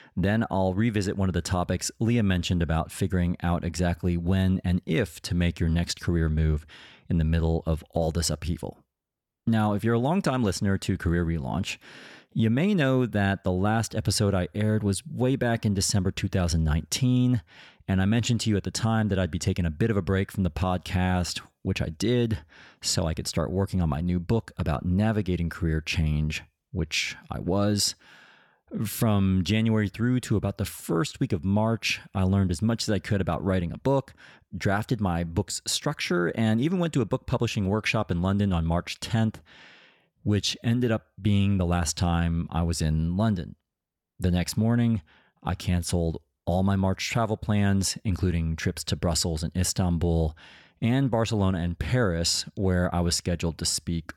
Then I'll revisit one of the topics Leah mentioned about figuring out exactly when and if to make your next career move in the middle of all this upheaval. Now, if you're a long-time listener to Career Relaunch, you may know that the last episode I aired was way back in December 2019, and I mentioned to you at the time that I'd be taking a bit of a break from the podcast. Which I did so I could start working on my new book about navigating career change, which I was. From January through to about the first week of March, I learned as much as I could about writing a book, drafted my book's structure, and even went to a book publishing workshop in London on March 10th, which ended up being the last time I was in London. The next morning, I canceled all my March travel plans, including trips to Brussels and Istanbul. And Barcelona and Paris, where I was scheduled to speak